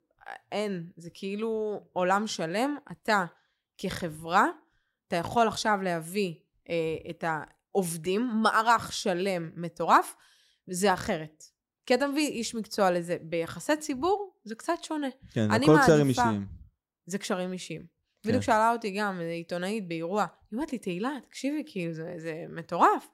אין, זה כאילו עולם שלם, אתה כחברה, אתה יכול עכשיו להביא אה, את העובדים, מערך שלם מטורף, זה אחרת. כי אתה מביא איש מקצוע לזה, ביחסי ציבור זה קצת שונה. כן, זה כל קשרים אישיים. זה קשרים אישיים. בדיוק כן. שאלה אותי גם עיתונאית באירוע, כן. היא אמרת לי, תהילה, תקשיבי, כאילו זה, זה מטורף.